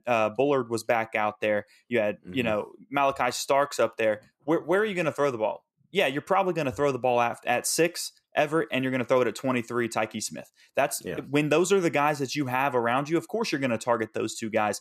uh, bullard was back out there you had mm-hmm. you know malachi stark's up there where, where are you going to throw the ball yeah you're probably going to throw the ball at, at six Ever and you're going to throw it at twenty three Tyke Smith. That's yeah. when those are the guys that you have around you. Of course, you're going to target those two guys.